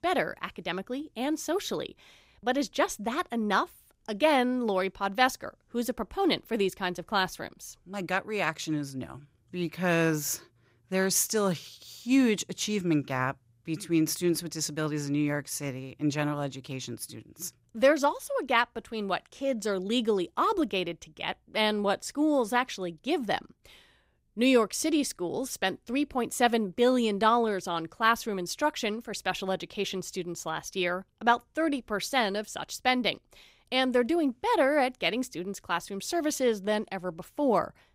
better academically and socially. But is just that enough? Again, Lori Podvesker, who's a proponent for these kinds of classrooms. My gut reaction is no, because there's still a huge achievement gap between students with disabilities in New York City and general education students. There's also a gap between what kids are legally obligated to get and what schools actually give them. New York City schools spent $3.7 billion on classroom instruction for special education students last year, about 30% of such spending. And they're doing better at getting students classroom services than ever before.